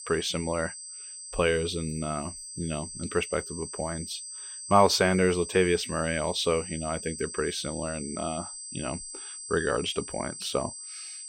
pretty similar players and, uh, you know, in perspective of points, miles sanders, latavius murray. also, you know, i think they're pretty similar in, uh, you know, regards to points. so,